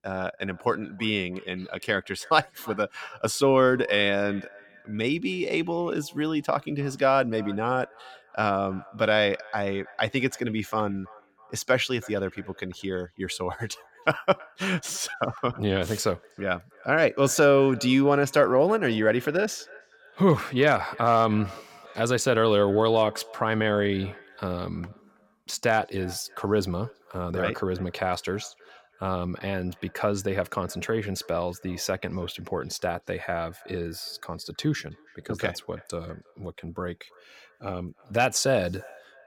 uh, an important being in a character's life with a, a sword. And maybe Abel is really talking to his God, maybe not. Um, but I I I think it's going to be fun, especially if the other people can hear your sword. so, yeah, I think so. Yeah. All right. Well, so do you want to start rolling? Are you ready for this? Whew, yeah, um, as I said earlier, warlocks' primary um, stat is charisma. Uh, They're right. charisma casters, um, and because they have concentration spells, the second most important stat they have is Constitution, because okay. that's what uh, what can break. Um, that said,